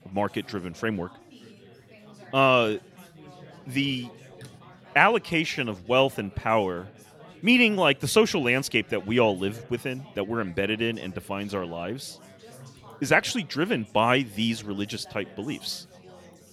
market driven framework, uh, the allocation of wealth and power, meaning like the social landscape that we all live within, that we're embedded in, and defines our lives, is actually driven by these religious type beliefs